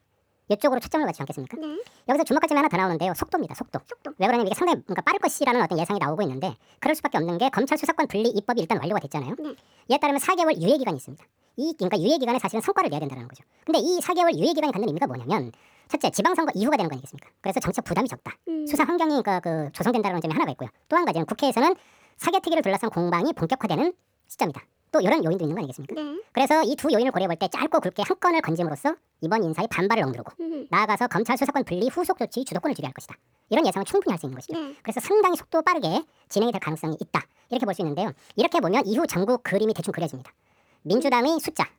이쪽으로 초점을 맞추지 않겠습니까? 네. 여기서 주목할 점이 하나 더 나오는데요. 속도입니다. 속도. 속도. 왜 그러냐면 이게 상당히 뭔가 그러니까 빠를 것이라는 어떤 예상이 나오고 있는데 그럴 수밖에 없는 게 검찰 수사권 분리 입법이 일단 완료가 됐잖아요. 네. 이에 따르면 4 개월 유예 기간이 있습니다. 이 그러니까 유예기간에 사실은 성과를 내야 된다는 라 거죠. 근데이 4개월 유예기간이 갖는 의미가 뭐냐면 첫째, 지방선거 이후가 되는 거 아니겠습니까? 그래서 정치적 부담이 적다. 음. 수사 환경이 그러니까 그 조성된다는 라 점이 하나가 있고요. 또한 가지는 국회에서는 사계특위를 둘러싼 공방이 본격화되는 시점이다. 또 이런 요인도 있는 거 아니겠습니까? 네. 그래서 이두 요인을 고려해 볼때 짧고 굵게 한 건을 건짐으로써 이번 인사의 반발을 억누르고 나아가서 검찰 수사권 분리 후속 조치의 주도권을 주려 할 것이다. 이런 예상은 충분히 할수 있는 것이죠. 네. 그래서 상당히 속도 빠르게 진행이 될 가능성이 있다. 이렇게 볼수 있는데요. 이렇게 보면 이후 전국 그림이 대충 그려집니다. 민주당의 숫자,